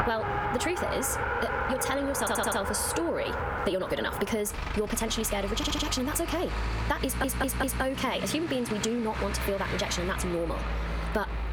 well, the truth is that you're telling yourself a story that you're not good enough because. You're potentially scared of rejection, and that's okay. That is okay. As human beings, we do not want to feel that rejection, and that's normal. But